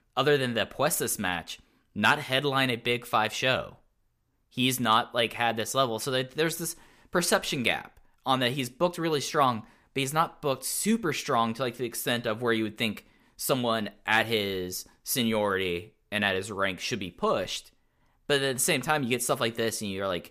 other than the Puestas match, not headline a big five show. He's not, like, had this level. So that there's this Perception gap on that he's booked really strong, but he's not booked super strong to like the extent of where you would think someone at his seniority and at his rank should be pushed. But at the same time, you get stuff like this, and you're like,